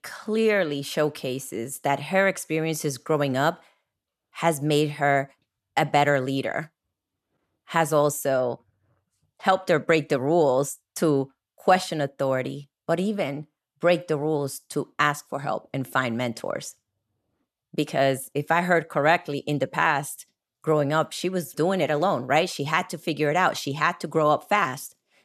clearly showcases that her experiences growing up has made her a better leader, has also helped her break the rules to question authority, but even break the rules to ask for help and find mentors. Because if I heard correctly, in the past, growing up, she was doing it alone, right? She had to figure it out, she had to grow up fast,